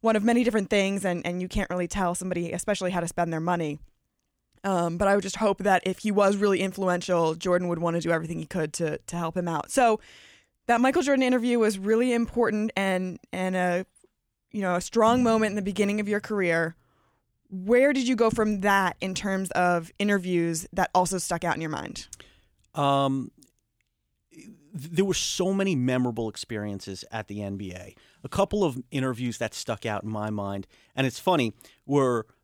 one of many different things, and, and you can't really tell somebody, especially how to spend their money. Um, but I would just hope that if he was really influential, Jordan would want to do everything he could to to help him out. So that Michael Jordan interview was really important and and a you know a strong moment in the beginning of your career. Where did you go from that in terms of interviews that also stuck out in your mind? Um. There were so many memorable experiences at the NBA. A couple of interviews that stuck out in my mind, and it's funny, were